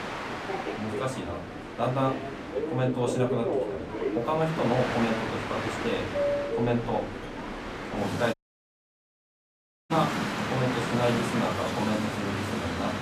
難しいな。だんだんコメントをしなくなってきたりとか、他の人のコメントと比較してコメントを控えるなコメントしないリスナーからコメントするリスナーにな